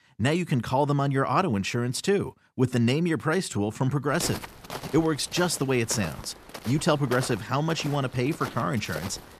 Now you can call them on your auto insurance too with the Name Your Price tool from Progressive. It works just the way it sounds. You tell Progressive how much you want to pay for car insurance,